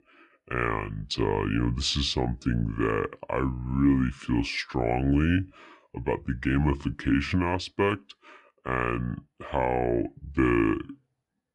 And uh, you know, this is something that I really feel strongly about the gamification aspect and how the